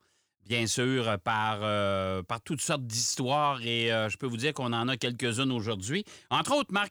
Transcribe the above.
Bien sûr, par, euh, par toutes sortes d'histoires et euh, je peux vous dire qu'on en a quelques-unes aujourd'hui. Entre autres,